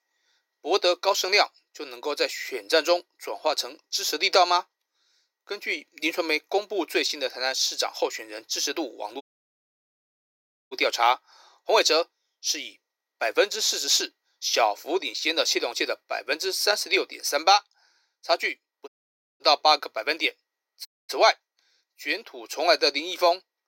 ，博得高声量就能够在选战中转化成支持力道吗？根据林传媒公布最新的台南市长候选人支持度网络调查，黄伟哲是以百分之四十四小幅领先的系统界的百分之三十六点三八差距。不到八个百分点。此外，卷土重来的林义峰